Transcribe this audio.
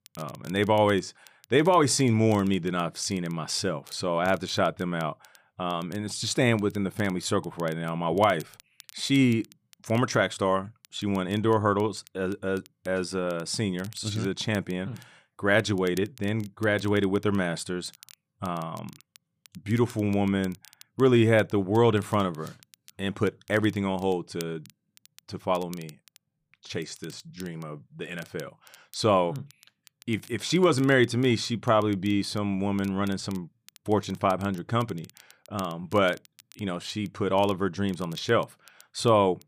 um, and they've always, they've always seen more in me than I've seen in myself. So I have to shout them out, um, and it's just staying within the family circle for right now. My wife, she former track star, she won indoor hurdles as, as, as a senior, so mm-hmm. she's a champion. Graduated, then graduated with her master's. Um, beautiful woman, really had the world in front of her, and put everything on hold to, to follow me. Chase this dream of the NFL. So, hmm. if, if she wasn't married to me, she'd probably be some woman running some Fortune 500 company. Um, but, you know, she put all of her dreams on the shelf. So,